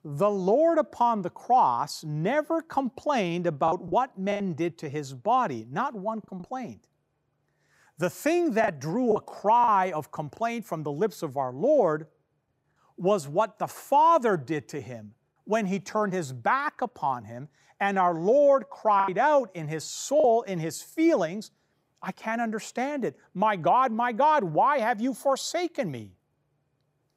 The Lord upon the cross never complained about what men did to his body, not one complaint. The thing that drew a cry of complaint from the lips of our Lord was what the Father did to him when he turned his back upon him, and our Lord cried out in his soul, in his feelings, I can't understand it. My God, my God, why have you forsaken me?